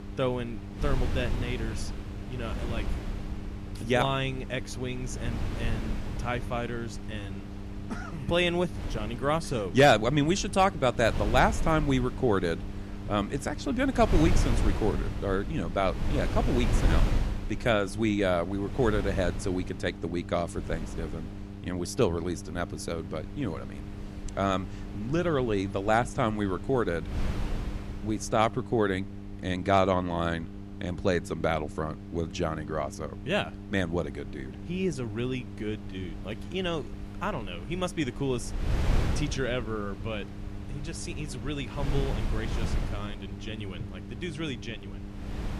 throwing thermal detonators. You know, like yep. flying X wings and and Tie fighters and. playing with johnny grosso yeah i mean we should talk about that the last time we recorded um, it's actually been a couple weeks since we recorded or you know about yeah a couple weeks now because we uh we recorded ahead so we could take the week off for thanksgiving you know we still released an episode but you know what i mean um, literally the last time we recorded we stopped recording and got online and played some battlefront with johnny grosso yeah man what a good dude he is a really good dude like you know i don't know he must be the coolest teacher ever but he just se- he's really humble and gracious and kind and genuine like the dude's really genuine